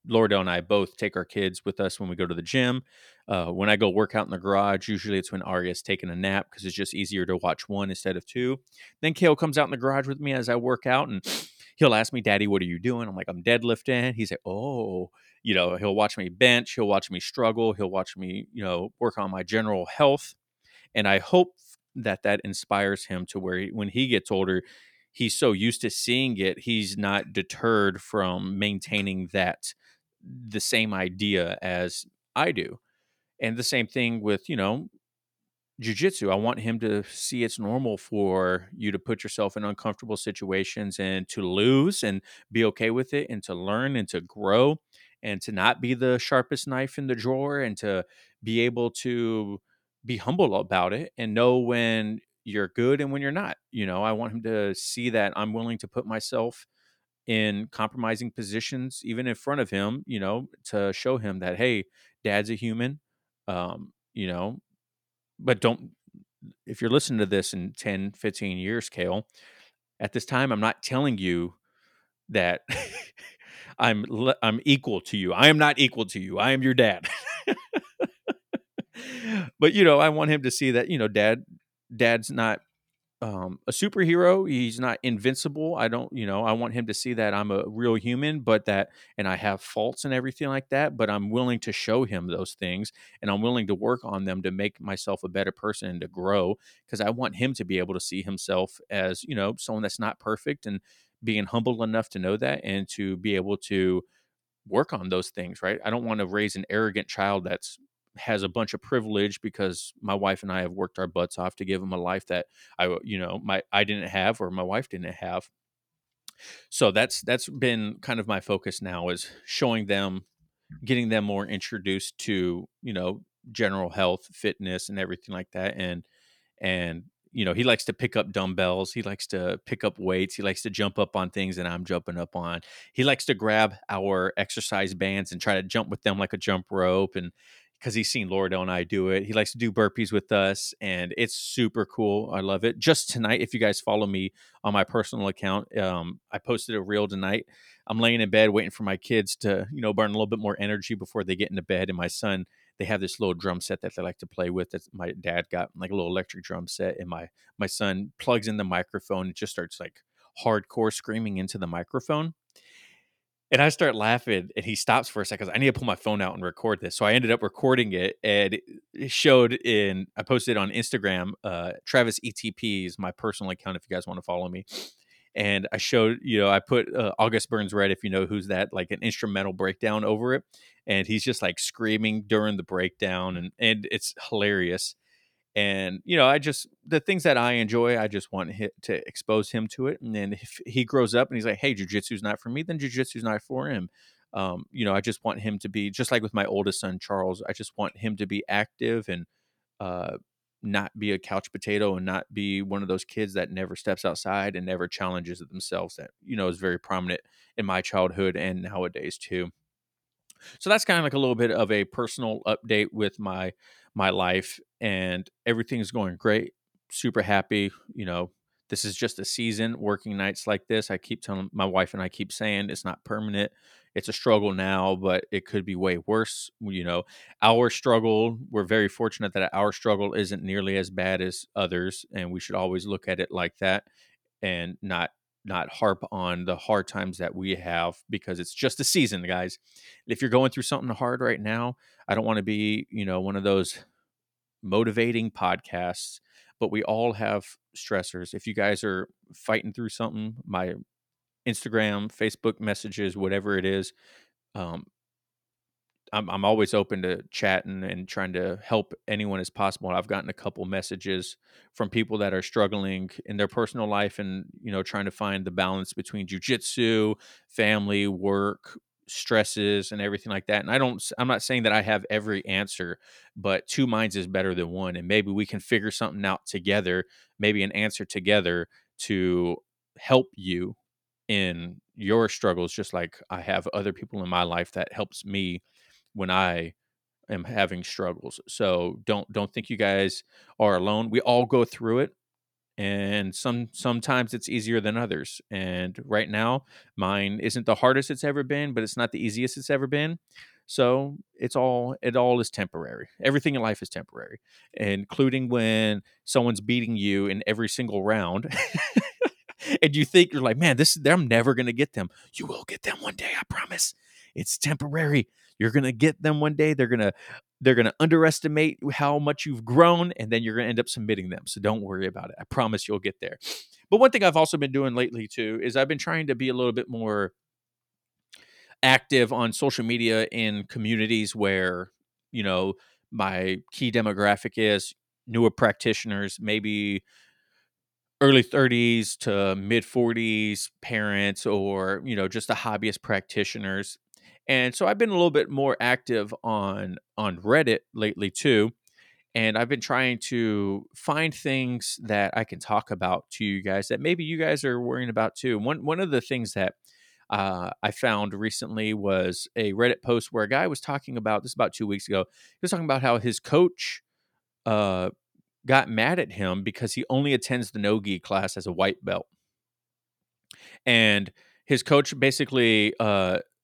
lora and i both take our kids with us when we go to the gym uh, when i go work out in the garage usually it's when aria's taking a nap because it's just easier to watch one instead of two then kale comes out in the garage with me as i work out and he'll ask me daddy what are you doing i'm like i'm deadlifting he's like oh you know he'll watch me bench he'll watch me struggle he'll watch me you know work on my general health and i hope that that inspires him to where he, when he gets older he's so used to seeing it he's not deterred from maintaining that the same idea as i do and the same thing with you know jiu jitsu i want him to see it's normal for you to put yourself in uncomfortable situations and to lose and be okay with it and to learn and to grow and to not be the sharpest knife in the drawer and to be able to be humble about it and know when you're good and when you're not you know i want him to see that i'm willing to put myself in compromising positions even in front of him you know to show him that hey dad's a human um you know but don't if you're listening to this in 10 15 years kale at this time i'm not telling you that I'm I'm equal to you. I am not equal to you. I am your dad, but you know I want him to see that you know dad, dad's not um, a superhero. He's not invincible. I don't you know I want him to see that I'm a real human, but that and I have faults and everything like that. But I'm willing to show him those things, and I'm willing to work on them to make myself a better person and to grow because I want him to be able to see himself as you know someone that's not perfect and being humble enough to know that and to be able to work on those things right i don't want to raise an arrogant child that's has a bunch of privilege because my wife and i have worked our butts off to give them a life that i you know my i didn't have or my wife didn't have so that's that's been kind of my focus now is showing them getting them more introduced to you know general health fitness and everything like that and and you know he likes to pick up dumbbells he likes to pick up weights he likes to jump up on things that i'm jumping up on he likes to grab our exercise bands and try to jump with them like a jump rope and because he's seen lord and i do it he likes to do burpees with us and it's super cool i love it just tonight if you guys follow me on my personal account um, i posted a reel tonight i'm laying in bed waiting for my kids to you know burn a little bit more energy before they get into bed and my son they have this little drum set that they like to play with that my dad got like a little electric drum set and my my son plugs in the microphone and just starts like hardcore screaming into the microphone and i start laughing and he stops for a second because i need to pull my phone out and record this so i ended up recording it and it showed in i posted on instagram uh, travis etp is my personal account if you guys want to follow me and I showed, you know, I put uh, August Burns Red, if you know who's that, like an instrumental breakdown over it, and he's just like screaming during the breakdown, and and it's hilarious. And you know, I just the things that I enjoy, I just want hit to expose him to it. And then if he grows up and he's like, "Hey, is not for me," then is not for him. Um, you know, I just want him to be just like with my oldest son, Charles. I just want him to be active and. uh, not be a couch potato and not be one of those kids that never steps outside and never challenges it themselves that you know is very prominent in my childhood and nowadays too so that's kind of like a little bit of a personal update with my my life and everything's going great super happy you know this is just a season working nights like this i keep telling my wife and i keep saying it's not permanent it's a struggle now but it could be way worse you know our struggle we're very fortunate that our struggle isn't nearly as bad as others and we should always look at it like that and not not harp on the hard times that we have because it's just a season guys if you're going through something hard right now i don't want to be you know one of those motivating podcasts but we all have stressors if you guys are fighting through something my Instagram, Facebook messages, whatever it is, um, I'm, I'm always open to chatting and, and trying to help anyone as possible. And I've gotten a couple messages from people that are struggling in their personal life and you know trying to find the balance between jujitsu, family, work, stresses, and everything like that. And I don't I'm not saying that I have every answer, but two minds is better than one, and maybe we can figure something out together. Maybe an answer together to help you in your struggles just like i have other people in my life that helps me when i am having struggles so don't don't think you guys are alone we all go through it and some sometimes it's easier than others and right now mine isn't the hardest it's ever been but it's not the easiest it's ever been so it's all it all is temporary everything in life is temporary including when someone's beating you in every single round and you think you're like man this is i'm never gonna get them you will get them one day i promise it's temporary you're gonna get them one day they're gonna they're gonna underestimate how much you've grown and then you're gonna end up submitting them so don't worry about it i promise you'll get there but one thing i've also been doing lately too is i've been trying to be a little bit more active on social media in communities where you know my key demographic is newer practitioners maybe Early 30s to mid 40s parents, or you know, just the hobbyist practitioners, and so I've been a little bit more active on on Reddit lately too, and I've been trying to find things that I can talk about to you guys that maybe you guys are worrying about too. One one of the things that uh, I found recently was a Reddit post where a guy was talking about this about two weeks ago. He was talking about how his coach, uh. Got mad at him because he only attends the no gi class as a white belt. And his coach basically uh,